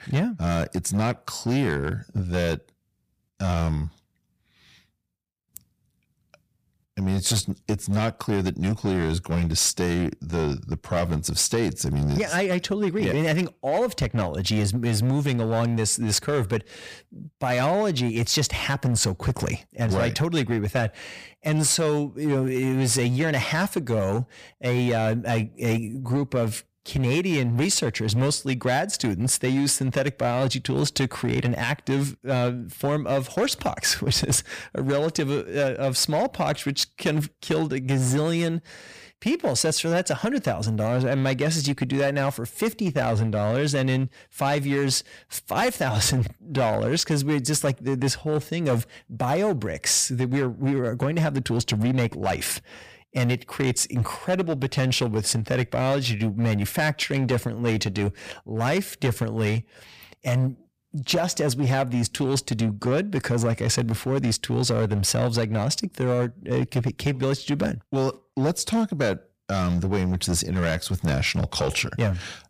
Yeah, uh, it's not clear that. Um, I mean, it's just—it's not clear that nuclear is going to stay the the province of states. I mean, it's, yeah, I, I totally agree. Yeah. I mean, I think all of technology is, is moving along this, this curve, but biology—it's just happened so quickly, and right. so I totally agree with that. And so, you know, it was a year and a half ago, a uh, a, a group of. Canadian researchers, mostly grad students, they use synthetic biology tools to create an active uh, form of horsepox, which is a relative of, uh, of smallpox, which can kind of killed a gazillion people. So that's hundred thousand dollars, and my guess is you could do that now for fifty thousand dollars, and in five years, five thousand dollars, because we're just like the, this whole thing of biobricks, that we are, we are going to have the tools to remake life. And it creates incredible potential with synthetic biology to do manufacturing differently, to do life differently. And just as we have these tools to do good, because like I said before, these tools are themselves agnostic, there are capabilities to do bad. Well, let's talk about um, the way in which this interacts with national culture. Yeah.